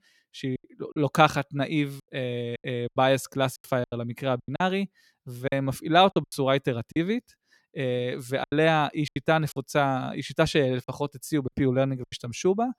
שהיא לוקחת נאיב uh, Bias Classifier למקרה הבינארי, ומפעילה אותו בצורה איטרטיבית, uh, ועליה היא שיטה נפוצה, היא שיטה שלפחות הציעו ב-peer learning והשתמשו בה,